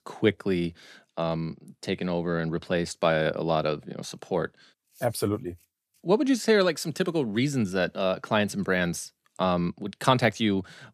quickly um, taken over and replaced by a lot of you know, support. Absolutely. What would you say are like some typical reasons that uh, clients and brands um, would contact you,